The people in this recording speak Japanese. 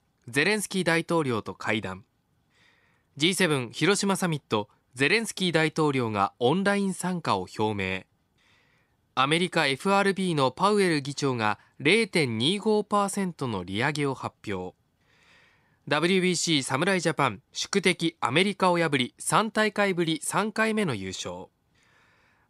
ゼレンスキー大統領と会談 G7 広島サミットゼレンスキー大統領がオンライン参加を表明アメリカ FRB のパウエル議長が0.25%の利上げを発表 WBC 侍ジャパン宿敵アメリカを破り3大会ぶり3回目の優勝